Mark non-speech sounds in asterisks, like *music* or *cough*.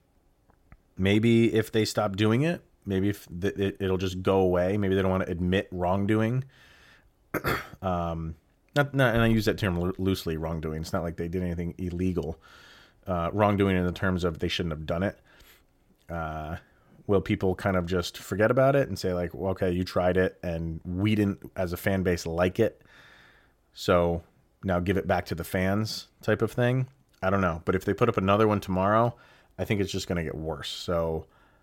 maybe if they stop doing it, maybe if th- it, it'll just go away. Maybe they don't want to admit wrongdoing. *coughs* um, not, not, and I use that term lo- loosely. Wrongdoing. It's not like they did anything illegal. Uh, wrongdoing in the terms of they shouldn't have done it. Uh, will people kind of just forget about it and say like, well, "Okay, you tried it, and we didn't, as a fan base, like it." So. Now, give it back to the fans, type of thing. I don't know. But if they put up another one tomorrow, I think it's just going to get worse. So